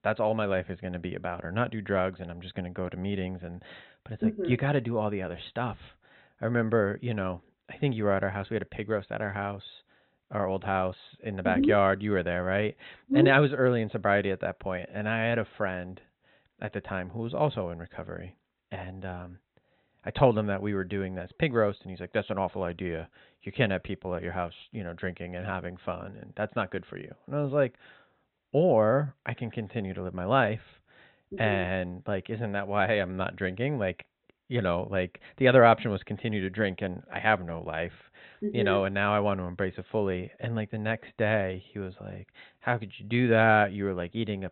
that's all my life is gonna be about or not do drugs and I'm just gonna go to meetings and but it's like mm-hmm. you gotta do all the other stuff. I remember, you know, I think you were at our house. We had a pig roast at our house, our old house in the backyard. Mm-hmm. You were there, right? Mm-hmm. And I was early in sobriety at that point, And I had a friend at the time who was also in recovery. And um I told him that we were doing this pig roast and he's like, That's an awful idea. You can't have people at your house, you know, drinking and having fun and that's not good for you. And I was like or I can continue to live my life. Mm-hmm. And, like, isn't that why I'm not drinking? Like, you know, like the other option was continue to drink and I have no life, mm-hmm. you know, and now I wanna embrace it fully. And, like, the next day, he was like, How could you do that? You were like eating a